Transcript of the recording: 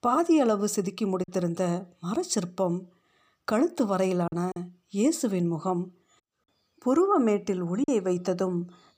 பாதியளவு செதுக்கி முடித்திருந்த மரச்சிற்பம் கழுத்து வரையிலான இயேசுவின் முகம் புருவமேட்டில் ஒளியை வைத்ததும்